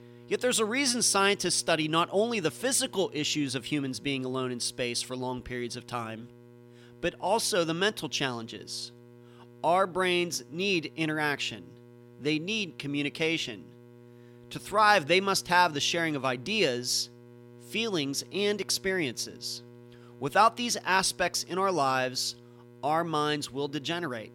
Yet there's a reason scientists study not only the physical issues of humans being alone in space for long periods of time, but also the mental challenges. Our brains need interaction. They need communication. To thrive, they must have the sharing of ideas, feelings, and experiences. Without these aspects in our lives, our minds will